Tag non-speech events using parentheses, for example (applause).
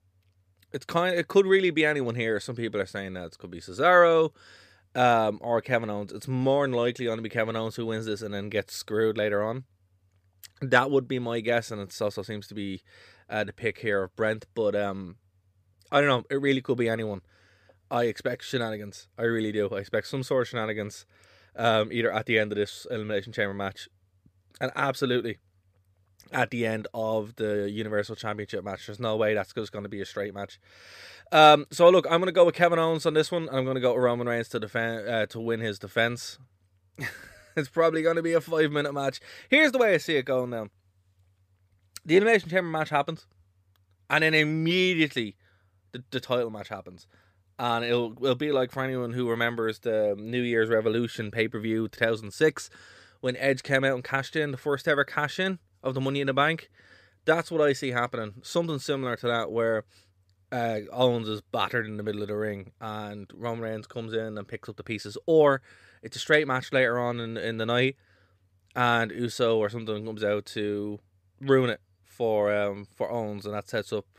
it's kind of, it could really be anyone here. Some people are saying that it could be Cesaro um, or Kevin Owens. It's more than likely going to be Kevin Owens who wins this and then gets screwed later on. That would be my guess. And it also seems to be uh, the pick here of Brent. But um, I don't know. It really could be anyone. I expect shenanigans. I really do. I expect some sort of shenanigans, um, either at the end of this elimination chamber match, and absolutely, at the end of the Universal Championship match. There's no way that's just going to be a straight match. Um, so look, I'm going to go with Kevin Owens on this one. And I'm going to go with Roman Reigns to defend uh, to win his defense. (laughs) it's probably going to be a five minute match. Here's the way I see it going. Now, the elimination chamber match happens, and then immediately, the, the title match happens. And it'll, it'll be like for anyone who remembers the New Year's Revolution pay-per-view 2006 when Edge came out and cashed in the first ever cash-in of the Money in the Bank. That's what I see happening. Something similar to that where uh, Owens is battered in the middle of the ring and Roman Reigns comes in and picks up the pieces. Or it's a straight match later on in, in the night and Uso or something comes out to ruin it for, um, for Owens and that sets up